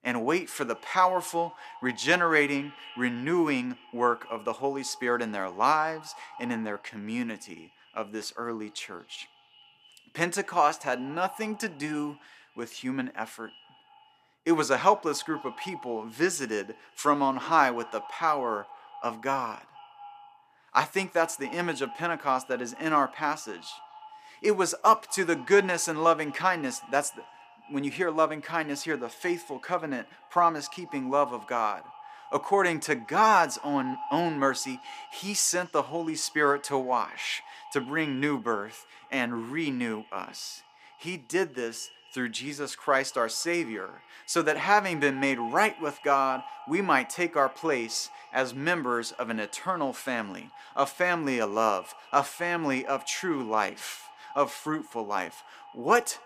and wait for the powerful, regenerating, renewing work of the Holy Spirit in their lives and in their community of this early church. Pentecost had nothing to do with human effort, it was a helpless group of people visited from on high with the power of God i think that's the image of pentecost that is in our passage it was up to the goodness and loving kindness that's the, when you hear loving kindness hear the faithful covenant promise keeping love of god according to god's own, own mercy he sent the holy spirit to wash to bring new birth and renew us he did this through Jesus Christ our Savior, so that having been made right with God, we might take our place as members of an eternal family, a family of love, a family of true life, of fruitful life. What